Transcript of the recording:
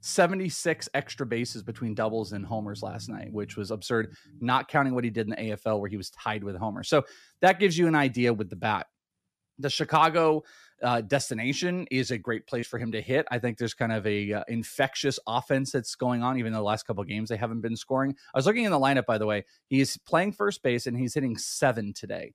76 extra bases between doubles and homers last night which was absurd not counting what he did in the AFL where he was tied with homer. So that gives you an idea with the bat. The Chicago uh, destination is a great place for him to hit. I think there's kind of a uh, infectious offense that's going on even though the last couple of games they haven't been scoring. I was looking in the lineup by the way. He's playing first base and he's hitting 7 today,